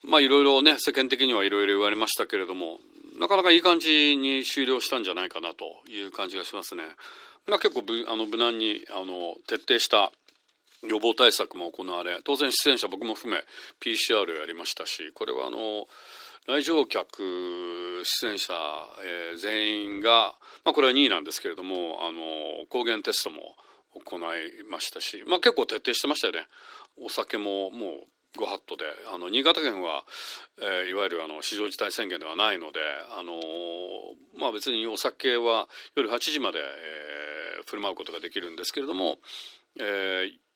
まあいろいろね世間的にはいろいろ言われましたけれどもなかなかいい感じに終了したんじゃないかなという感じがしますね。まあ、結構ぶあの無難にあの徹底した予防対策も行われ当然出演者僕も含め PCR をやりましたしこれはあの来場客出演者、えー、全員が、まあ、これは2位なんですけれどもあの抗原テストも行いましたし、まあ、結構徹底してましたよね。お酒ももうごであの新潟県は、えー、いわゆる非常事態宣言ではないので、あのーまあ、別にお酒は夜8時まで、えー、振る舞うことができるんですけれども